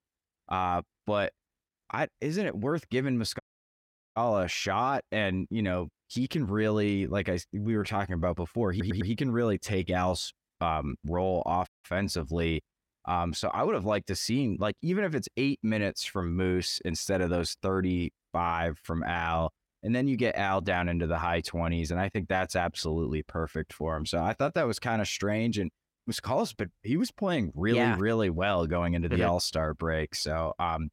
Uh, but I, isn't it worth giving Muscala a shot? And you know. He can really, like I we were talking about before, he can really take Al's um, role offensively. Um, so I would have liked to see, him, like, even if it's eight minutes from Moose instead of those thirty-five from Al, and then you get Al down into the high twenties, and I think that's absolutely perfect for him. So I thought that was kind of strange. And it was calls, but he was playing really, yeah. really well going into the All Star break. So um,